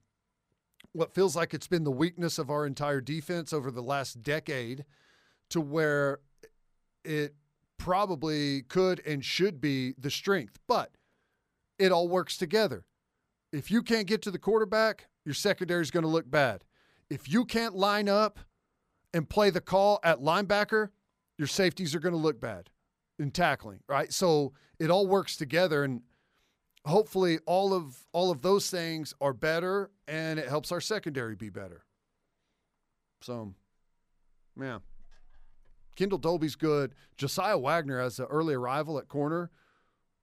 what feels like it's been the weakness of our entire defense over the last decade, to where it probably could and should be the strength. But it all works together. If you can't get to the quarterback, your secondary is going to look bad. If you can't line up and play the call at linebacker, your safeties are going to look bad in tackling. Right. So it all works together. And hopefully all of all of those things are better, and it helps our secondary be better. so man, yeah. Kendall Dolby's good. Josiah Wagner has an early arrival at corner.